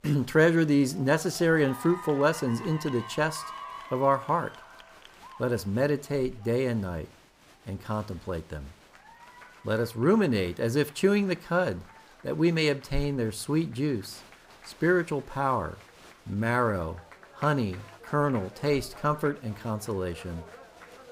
treasure these necessary and fruitful lessons into the chest of our heart. Let us meditate day and night and contemplate them. Let us ruminate as if chewing the cud, that we may obtain their sweet juice, spiritual power, marrow, honey, kernel, taste, comfort, and consolation.